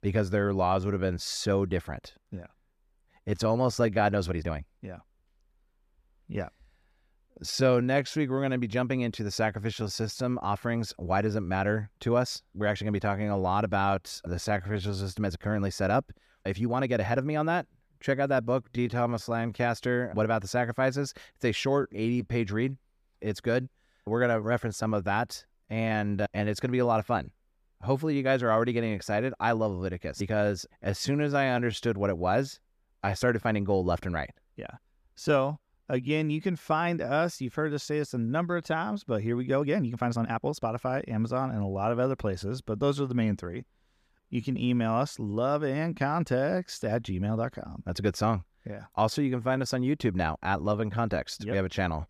Because their laws would have been so different. Yeah. It's almost like God knows what he's doing. Yeah. Yeah. So next week we're going to be jumping into the sacrificial system offerings. Why does it matter to us? We're actually going to be talking a lot about the sacrificial system as it's currently set up. If you want to get ahead of me on that, check out that book, D. Thomas Lancaster. What about the sacrifices? It's a short 80 page read. It's good. We're going to reference some of that. And, and it's going to be a lot of fun. Hopefully you guys are already getting excited. I love Leviticus because as soon as I understood what it was, I started finding gold left and right. Yeah. So again, you can find us. You've heard us say this a number of times, but here we go again. You can find us on Apple, Spotify, Amazon, and a lot of other places, but those are the main three. You can email us loveandcontext at gmail.com. That's a good song. Yeah. Also, you can find us on YouTube now at Love and Context. Yep. We have a channel